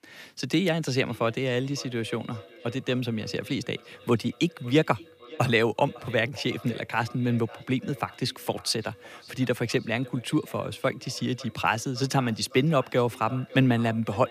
Så det, jeg interesserer mig for, det er alle de situationer, og det er dem, som jeg ser flest af, hvor de ikke virker at lave om på hverken chefen eller kassen, men hvor problemet faktisk fortsætter. Fordi der for eksempel er en kultur for os. Folk, de siger, at de er presset, så tager man de spændende opgaver fra dem, men man lader dem